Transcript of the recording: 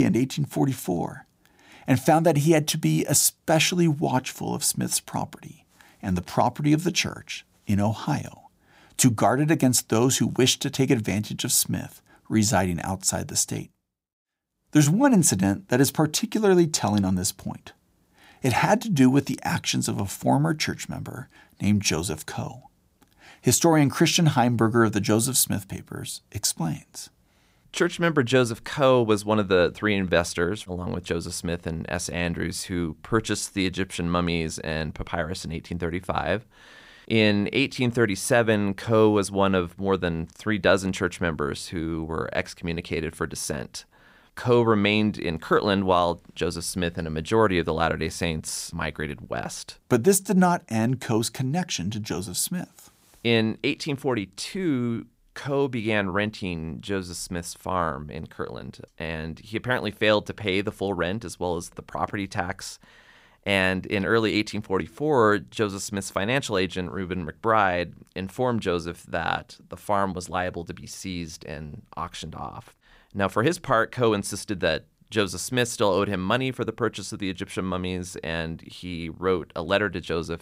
and 1844. And found that he had to be especially watchful of Smith's property and the property of the church in Ohio to guard it against those who wished to take advantage of Smith residing outside the state. There's one incident that is particularly telling on this point. It had to do with the actions of a former church member named Joseph Coe. Historian Christian Heimberger of the Joseph Smith Papers explains. Church member Joseph Coe was one of the three investors, along with Joseph Smith and S. Andrews, who purchased the Egyptian mummies and papyrus in 1835. In 1837, Coe was one of more than three dozen church members who were excommunicated for dissent. Coe remained in Kirtland while Joseph Smith and a majority of the Latter day Saints migrated west. But this did not end Coe's connection to Joseph Smith. In 1842, Coe began renting Joseph Smith's farm in Kirtland and he apparently failed to pay the full rent as well as the property tax and in early 1844 Joseph Smith's financial agent Reuben McBride informed Joseph that the farm was liable to be seized and auctioned off. Now for his part, Co insisted that Joseph Smith still owed him money for the purchase of the Egyptian mummies, and he wrote a letter to